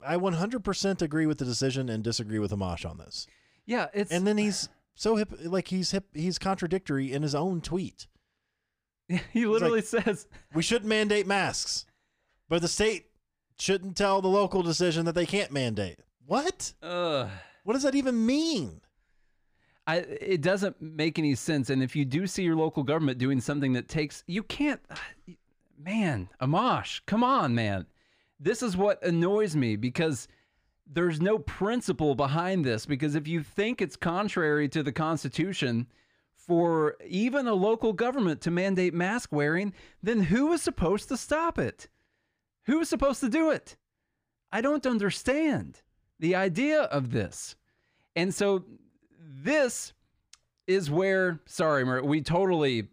I I 100% agree with the decision and disagree with Amash on this. Yeah, it's and then he's so hip, like he's hip. He's contradictory in his own tweet. He literally says we shouldn't mandate masks, but the state shouldn't tell the local decision that they can't mandate. What? uh, What does that even mean? I it doesn't make any sense. And if you do see your local government doing something that takes, you can't. Man, Amash, come on, man. This is what annoys me because there's no principle behind this. Because if you think it's contrary to the Constitution for even a local government to mandate mask wearing, then who is supposed to stop it? Who is supposed to do it? I don't understand the idea of this. And so, this is where, sorry, we totally